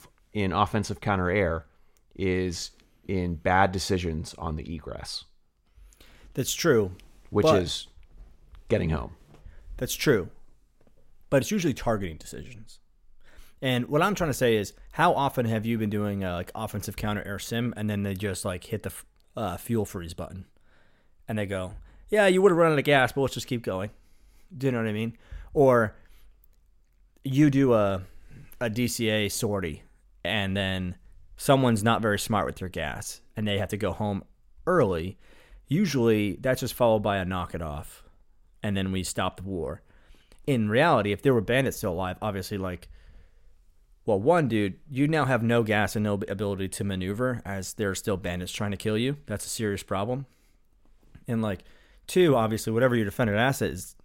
in offensive counter air is in bad decisions on the egress that's true which is getting home that's true but it's usually targeting decisions and what i'm trying to say is how often have you been doing a, like offensive counter air sim and then they just like hit the uh, fuel freeze button and they go, yeah, you would have run out of gas, but let's just keep going. Do you know what I mean? Or you do a, a DCA sortie, and then someone's not very smart with their gas, and they have to go home early. Usually that's just followed by a knock it off, and then we stop the war. In reality, if there were bandits still alive, obviously, like, well, one dude, you now have no gas and no ability to maneuver, as there are still bandits trying to kill you. That's a serious problem. And, like, two, obviously, whatever your defended asset is,